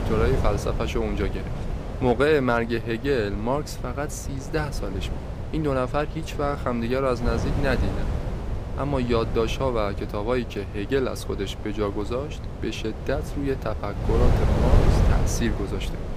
فلسفه‌ش رو اونجا گرفت. موقع مرگ هگل مارکس فقط 13 سالش بود. این دو نفر هیچ همدیگر از نزدیک ندیدن. اما یادداشت‌ها و کتابهایی که هگل از خودش به جا گذاشت به شدت روی تفکرات مارکس تأثیر گذاشته